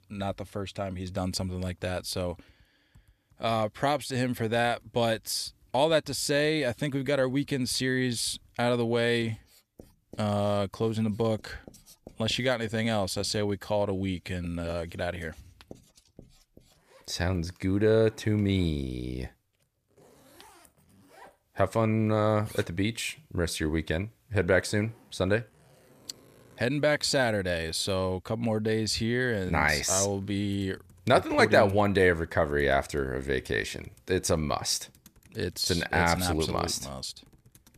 not the first time he's done something like that. So, uh, props to him for that, but. All that to say, I think we've got our weekend series out of the way. Uh, closing the book. Unless you got anything else, I say we call it a week and uh, get out of here. Sounds good to me. Have fun uh, at the beach, rest of your weekend. Head back soon, Sunday. Heading back Saturday. So a couple more days here. And nice. I will be. Nothing recording. like that one day of recovery after a vacation. It's a must. It's, it's, an, it's absolute an absolute must. must. I like so, it.